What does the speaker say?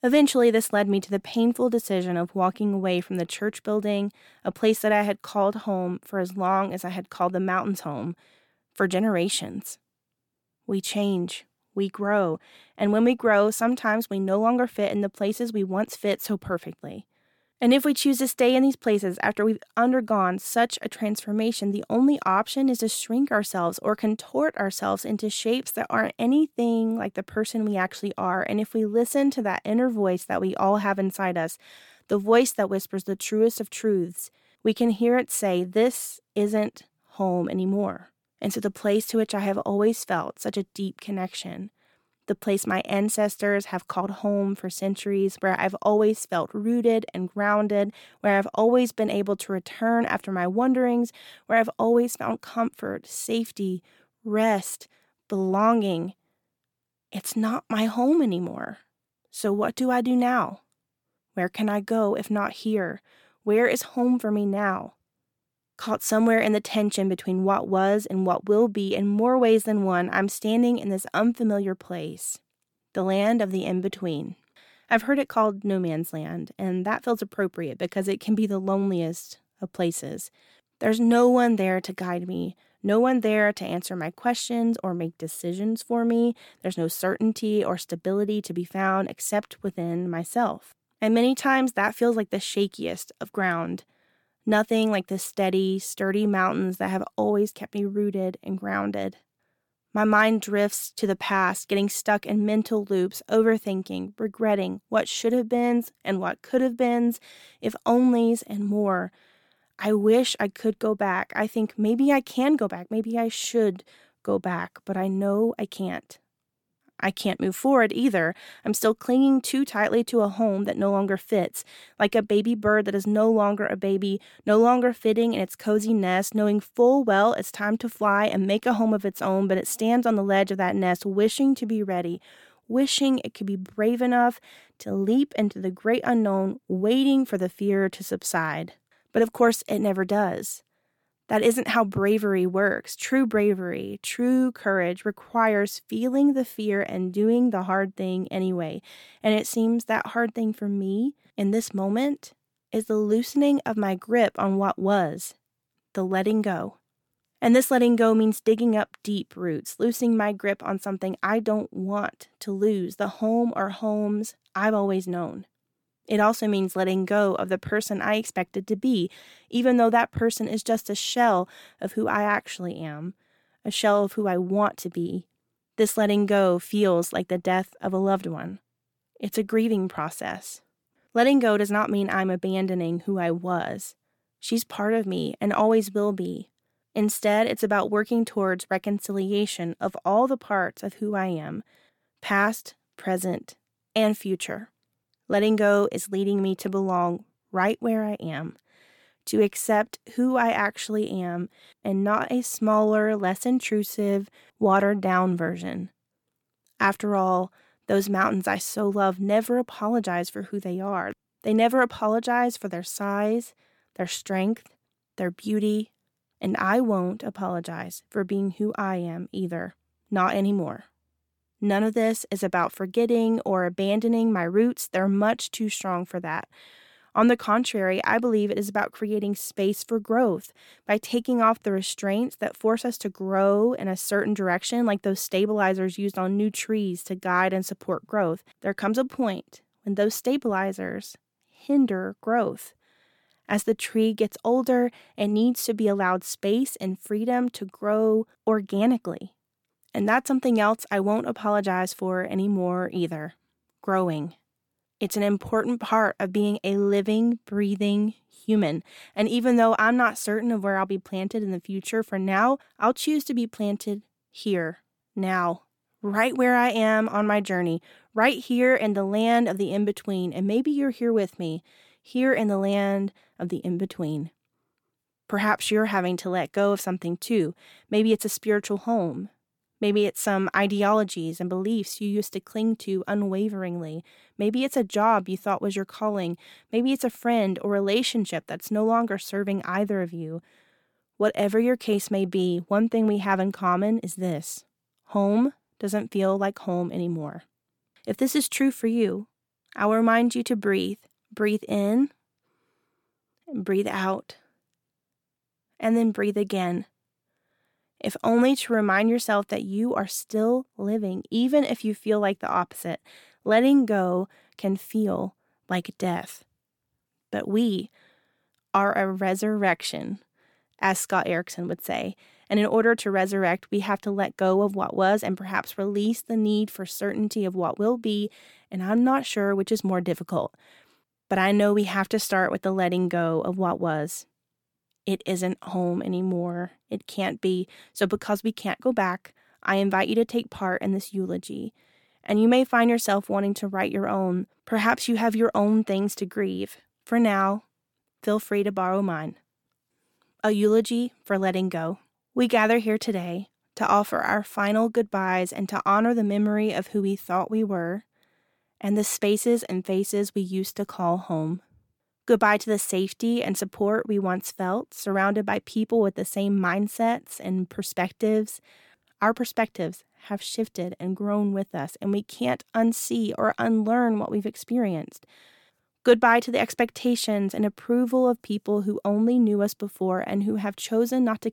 Eventually, this led me to the painful decision of walking away from the church building, a place that I had called home for as long as I had called the mountains home, for generations. We change, we grow, and when we grow, sometimes we no longer fit in the places we once fit so perfectly. And if we choose to stay in these places after we've undergone such a transformation the only option is to shrink ourselves or contort ourselves into shapes that aren't anything like the person we actually are and if we listen to that inner voice that we all have inside us the voice that whispers the truest of truths we can hear it say this isn't home anymore and to so the place to which i have always felt such a deep connection the place my ancestors have called home for centuries, where I've always felt rooted and grounded, where I've always been able to return after my wanderings, where I've always found comfort, safety, rest, belonging. It's not my home anymore. So, what do I do now? Where can I go if not here? Where is home for me now? Caught somewhere in the tension between what was and what will be in more ways than one, I'm standing in this unfamiliar place, the land of the in between. I've heard it called no man's land, and that feels appropriate because it can be the loneliest of places. There's no one there to guide me, no one there to answer my questions or make decisions for me. There's no certainty or stability to be found except within myself. And many times that feels like the shakiest of ground. Nothing like the steady, sturdy mountains that have always kept me rooted and grounded. My mind drifts to the past, getting stuck in mental loops, overthinking, regretting what should have been and what could have been, if onlys and more. I wish I could go back. I think maybe I can go back. Maybe I should go back, but I know I can't. I can't move forward either. I'm still clinging too tightly to a home that no longer fits, like a baby bird that is no longer a baby, no longer fitting in its cozy nest, knowing full well it's time to fly and make a home of its own, but it stands on the ledge of that nest, wishing to be ready, wishing it could be brave enough to leap into the great unknown, waiting for the fear to subside. But of course, it never does. That isn't how bravery works. True bravery, true courage requires feeling the fear and doing the hard thing anyway. And it seems that hard thing for me in this moment is the loosening of my grip on what was, the letting go. And this letting go means digging up deep roots, loosening my grip on something I don't want to lose the home or homes I've always known. It also means letting go of the person I expected to be, even though that person is just a shell of who I actually am, a shell of who I want to be. This letting go feels like the death of a loved one. It's a grieving process. Letting go does not mean I'm abandoning who I was. She's part of me and always will be. Instead, it's about working towards reconciliation of all the parts of who I am past, present, and future. Letting go is leading me to belong right where I am, to accept who I actually am and not a smaller, less intrusive, watered down version. After all, those mountains I so love never apologize for who they are. They never apologize for their size, their strength, their beauty, and I won't apologize for being who I am either. Not anymore. None of this is about forgetting or abandoning my roots. They're much too strong for that. On the contrary, I believe it is about creating space for growth by taking off the restraints that force us to grow in a certain direction, like those stabilizers used on new trees to guide and support growth. There comes a point when those stabilizers hinder growth. As the tree gets older, it needs to be allowed space and freedom to grow organically. And that's something else I won't apologize for anymore either. Growing. It's an important part of being a living, breathing human. And even though I'm not certain of where I'll be planted in the future for now, I'll choose to be planted here, now, right where I am on my journey, right here in the land of the in between. And maybe you're here with me, here in the land of the in between. Perhaps you're having to let go of something too. Maybe it's a spiritual home. Maybe it's some ideologies and beliefs you used to cling to unwaveringly. Maybe it's a job you thought was your calling. Maybe it's a friend or relationship that's no longer serving either of you. Whatever your case may be, one thing we have in common is this Home doesn't feel like home anymore. If this is true for you, I'll remind you to breathe. Breathe in, and breathe out, and then breathe again. If only to remind yourself that you are still living, even if you feel like the opposite. Letting go can feel like death. But we are a resurrection, as Scott Erickson would say. And in order to resurrect, we have to let go of what was and perhaps release the need for certainty of what will be. And I'm not sure which is more difficult. But I know we have to start with the letting go of what was. It isn't home anymore. It can't be. So, because we can't go back, I invite you to take part in this eulogy. And you may find yourself wanting to write your own. Perhaps you have your own things to grieve. For now, feel free to borrow mine. A eulogy for letting go. We gather here today to offer our final goodbyes and to honor the memory of who we thought we were and the spaces and faces we used to call home. Goodbye to the safety and support we once felt surrounded by people with the same mindsets and perspectives. Our perspectives have shifted and grown with us, and we can't unsee or unlearn what we've experienced. Goodbye to the expectations and approval of people who only knew us before and who have chosen not to